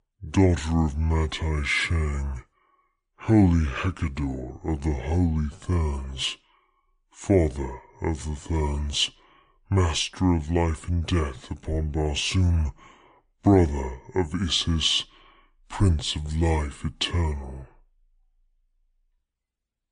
daughter of Matai Shang, holy Hecador of the holy Therns, father of the Therns, master of life and death upon Barsoom, brother of Isis. Prince of life eternal.